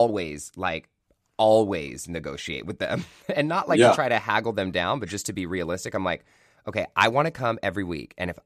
like. Always negotiate with them, and not like yeah. to try to haggle them down, but just to be realistic. I'm like, okay, I want to come every week, and if